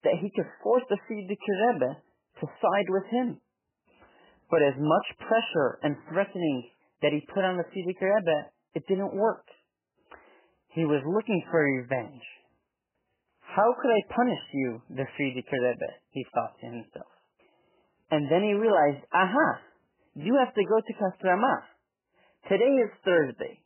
that he could force the Friedrich to side with him. But as much pressure and threatening that he put on the Friedrich Kerebe, it didn't work. He was looking for revenge. How could I punish you, the Friede Kerebbe? he thought to himself. And then he realized aha, you have to go to Kastrama. Today is Thursday.